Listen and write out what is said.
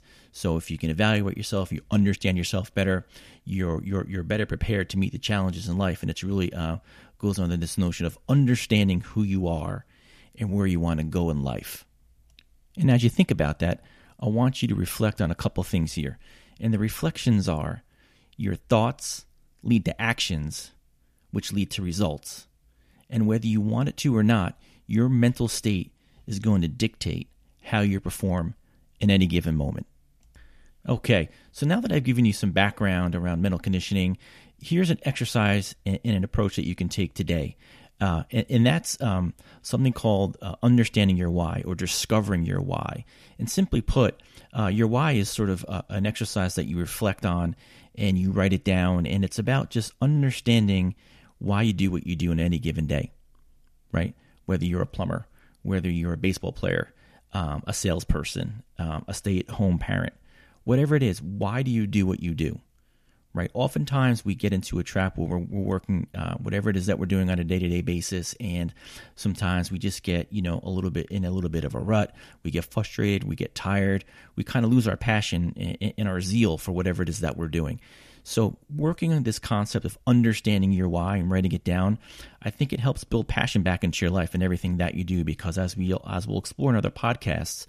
So if you can evaluate yourself, you understand yourself better. You're you're you're better prepared to meet the challenges in life. And it's really uh, goes under this notion of understanding who you are and where you want to go in life. And as you think about that, I want you to reflect on a couple of things here, and the reflections are. Your thoughts lead to actions, which lead to results. And whether you want it to or not, your mental state is going to dictate how you perform in any given moment. Okay, so now that I've given you some background around mental conditioning, here's an exercise and an approach that you can take today. Uh, and, and that's um, something called uh, understanding your why or discovering your why and simply put uh, your why is sort of a, an exercise that you reflect on and you write it down and it's about just understanding why you do what you do on any given day right whether you're a plumber whether you're a baseball player um, a salesperson um, a stay-at-home parent whatever it is why do you do what you do Right. Oftentimes, we get into a trap where we're, we're working uh, whatever it is that we're doing on a day-to-day basis, and sometimes we just get you know a little bit in a little bit of a rut. We get frustrated. We get tired. We kind of lose our passion and, and our zeal for whatever it is that we're doing. So, working on this concept of understanding your why and writing it down, I think it helps build passion back into your life and everything that you do. Because as we as we'll explore in other podcasts,